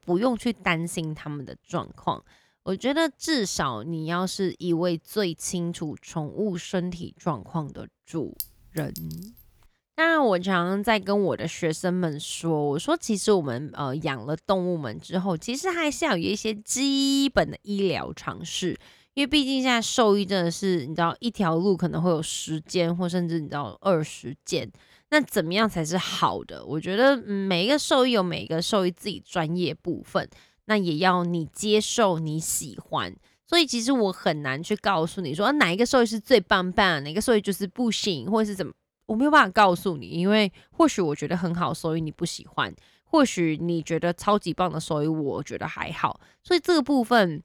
不用去担心他们的状况。我觉得，至少你要是一位最清楚宠物身体状况的主人。当然，我常常在跟我的学生们说：“我说，其实我们呃养了动物们之后，其实还是要有一些基本的医疗常识，因为毕竟现在兽医真的是，你知道一条路可能会有十件，或甚至你知道二十件。那怎么样才是好的？我觉得、嗯、每一个兽医有每一个兽医自己专业部分，那也要你接受你喜欢。所以，其实我很难去告诉你说、啊、哪一个兽医是最棒棒，哪一个兽医就是不行，或者是怎么。”我没有办法告诉你，因为或许我觉得很好，所以你不喜欢；或许你觉得超级棒的，所以我觉得还好。所以这个部分